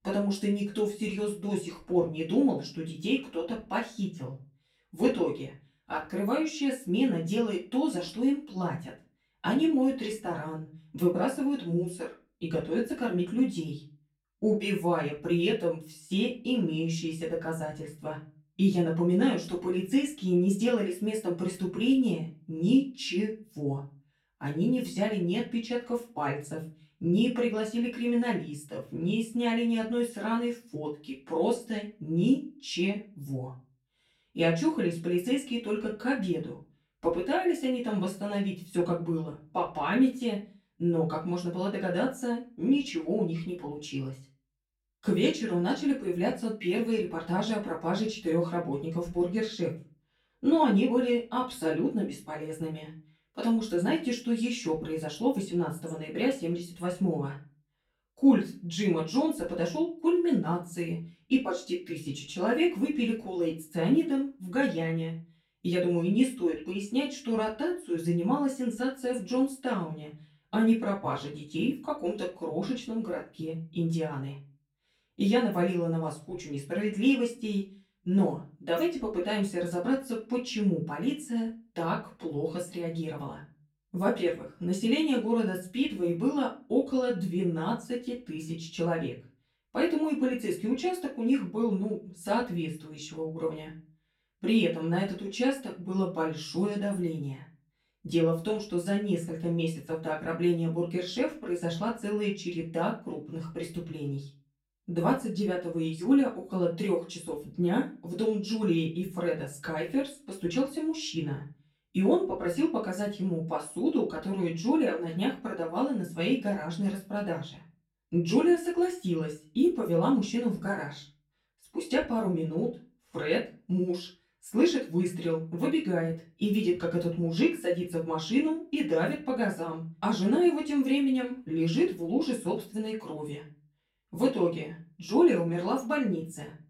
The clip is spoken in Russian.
потому что никто всерьез до сих пор не думал, что детей кто-то похитил. В итоге открывающая смена делает то, за что им платят. Они моют ресторан, выбрасывают мусор и готовятся кормить людей, убивая при этом все имеющиеся доказательства. И я напоминаю, что полицейские не сделали с местом преступления ничего. Они не взяли ни отпечатков пальцев, не пригласили криминалистов, не сняли ни одной сраной фотки, просто ничего. И очухались полицейские только к обеду. Попытались они там восстановить все, как было, по памяти, но, как можно было догадаться, ничего у них не получилось. К вечеру начали появляться первые репортажи о пропаже четырех работников «Бургершеф». Но они были абсолютно бесполезными. Потому что знаете, что еще произошло 18 ноября 1978 Культ Джима Джонса подошел к кульминации, и почти тысячи человек выпили колей с цианидом в Гаяне. Я думаю, не стоит пояснять, что ротацию занимала сенсация в Джонстауне, а не пропажа детей в каком-то крошечном городке Индианы и я навалила на вас кучу несправедливостей. Но давайте попытаемся разобраться, почему полиция так плохо среагировала. Во-первых, население города Спитвой было около 12 тысяч человек. Поэтому и полицейский участок у них был, ну, соответствующего уровня. При этом на этот участок было большое давление. Дело в том, что за несколько месяцев до ограбления Бургершеф произошла целая череда крупных преступлений. 29 июля около трех часов дня в дом Джулии и Фреда Скайферс постучался мужчина. И он попросил показать ему посуду, которую Джулия на днях продавала на своей гаражной распродаже. Джулия согласилась и повела мужчину в гараж. Спустя пару минут Фред, муж, слышит выстрел, выбегает и видит, как этот мужик садится в машину и давит по газам. А жена его тем временем лежит в луже собственной крови. В итоге Джулия умерла в больнице,